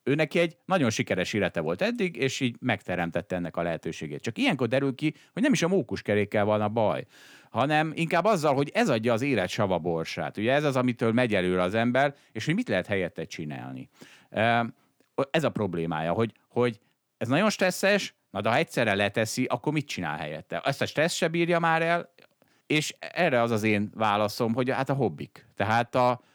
Őnek egy nagyon sikeres élete volt eddig, és így megteremtette ennek a lehetőséget. Csak ilyenkor derül ki, hogy nem is a mókus van a baj, hanem inkább azzal, hogy ez adja az élet savaborsát. Ugye ez az, amitől megy előre az ember, és hogy mit lehet helyette csinálni. Ez a problémája, hogy, hogy ez nagyon stresszes. Na de ha egyszerre leteszi, akkor mit csinál helyette? Ezt a stressz se bírja már el, és erre az az én válaszom, hogy hát a hobbik. Tehát a,